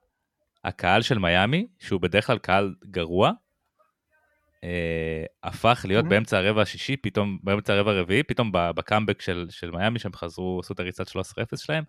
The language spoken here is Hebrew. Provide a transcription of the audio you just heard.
שה... של מיאמי, שהוא בדרך כלל קהל גרוע, uh, הפך להיות mm-hmm. באמצע הרבע השישי, פתאום באמצע הרבע הרביעי, פתאום בקאמבק של, של מיאמי, שהם חזרו, עשו את הריצת 13-0 שלהם,